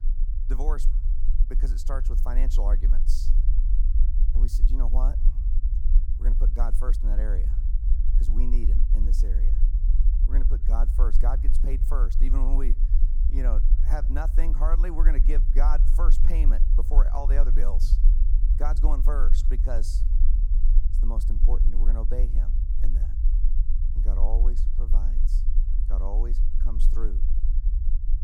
divorce because it starts with financial arguments and we said you know what we're going to put god first in that area because we need him in this area we're going to put god first god gets paid first even when we you know, have nothing hardly, we're gonna give God first payment before all the other bills. God's going first because it's the most important and we're gonna obey him in that. And God always provides, God always comes through.